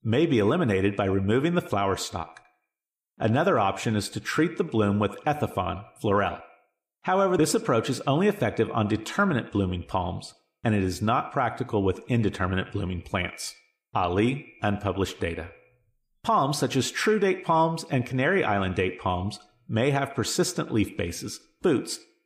may be eliminated by removing the flower stalk another option is to treat the bloom with ethyphon Florel. however this approach is only effective on determinate blooming palms and it is not practical with indeterminate blooming plants ali unpublished data palms such as true date palms and canary island date palms may have persistent leaf bases boots